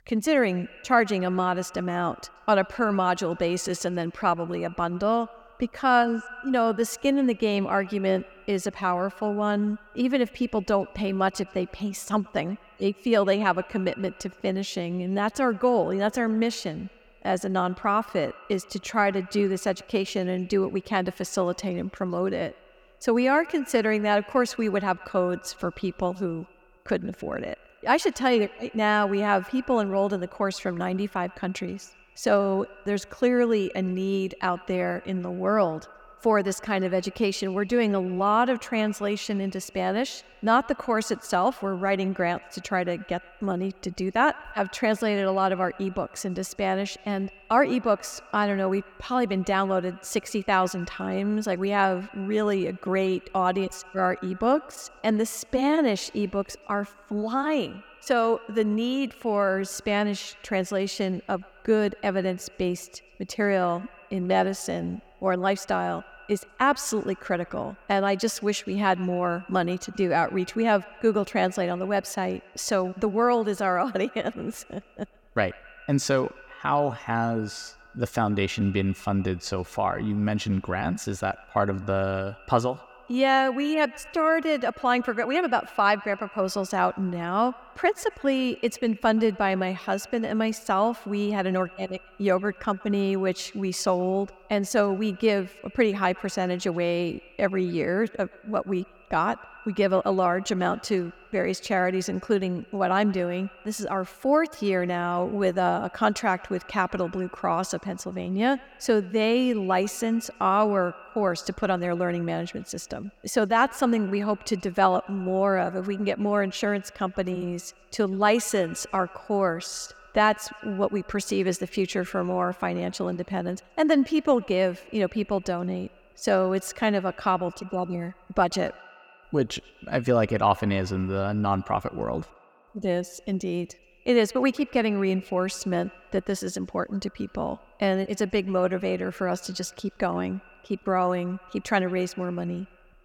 considering charging a modest amount on a per module basis and then probably a bundle because you know the skin in the game argument is a powerful one even if people don't pay much if they pay something they feel they have a commitment to finishing and that's our goal that's our mission as a nonprofit is to try to do this education and do what we can to facilitate and promote it so, we are considering that. Of course, we would have codes for people who couldn't afford it. I should tell you that right now we have people enrolled in the course from 95 countries. So, there's clearly a need out there in the world. For this kind of education, we're doing a lot of translation into Spanish, not the course itself. We're writing grants to try to get money to do that. I've translated a lot of our ebooks into Spanish. And our ebooks, I don't know, we've probably been downloaded 60,000 times. Like we have really a great audience for our ebooks. And the Spanish ebooks are flying. So the need for Spanish translation of good evidence based material in medicine. Or lifestyle is absolutely critical. And I just wish we had more money to do outreach. We have Google Translate on the website. So the world is our audience. right. And so, how has the foundation been funded so far? You mentioned grants. Is that part of the puzzle? Yeah, we have started applying for grant. We have about five grant proposals out now. Principally, it's been funded by my husband and myself. We had an organic yogurt company, which we sold. And so we give a pretty high percentage away every year of what we got. We give a, a large amount to various charities, including what I'm doing. This is our fourth year now with a, a contract with Capital Blue Cross of Pennsylvania. So they license our Course to put on their learning management system. So that's something we hope to develop more of. If we can get more insurance companies to license our course, that's what we perceive as the future for more financial independence. And then people give, you know, people donate. So it's kind of a cobbled together budget. Which I feel like it often is in the nonprofit world. It is indeed. It is. But we keep getting reinforcement that this is important to people. And it's a big motivator for us to just keep going keep growing, keep trying to raise more money.